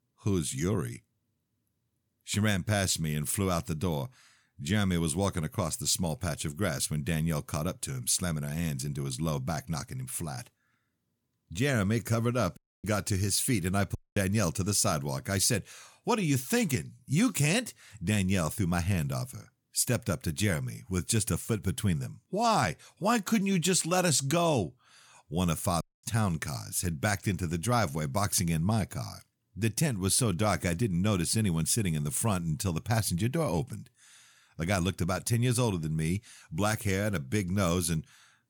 Who's Yuri? She ran past me and flew out the door. Jeremy was walking across the small patch of grass when Danielle caught up to him, slamming her hands into his low back, knocking him flat. Jeremy covered up got to his feet, and I pulled Danielle to the sidewalk. I said, What are you thinking? You can't. Danielle threw my hand off her. Stepped up to Jeremy with just a foot between them. Why? Why couldn't you just let us go? One of father's town cars had backed into the driveway, boxing in my car. The tent was so dark I didn't notice anyone sitting in the front until the passenger door opened. The guy looked about ten years older than me black hair and a big nose, and